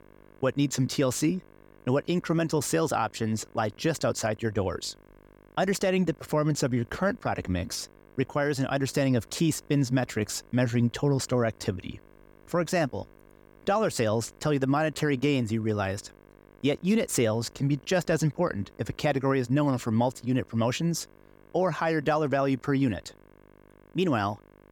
what needs some TLC. And what incremental sales options lie just outside your doors? Understanding the performance of your current product mix requires an understanding of key spins metrics measuring total store activity. For example, dollar sales tell you the monetary gains you realized, yet, unit sales can be just as important if a category is known for multi unit promotions or higher dollar value per unit. Meanwhile,